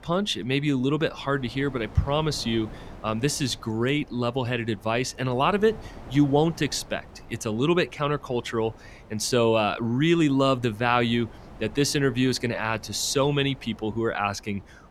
punch. It may be a little bit hard to hear, but I promise you, um, this is great, level headed advice. And a lot of it you won't expect, it's a little bit countercultural. And so, uh, really love the value that this interview is going to add to so many people who are asking,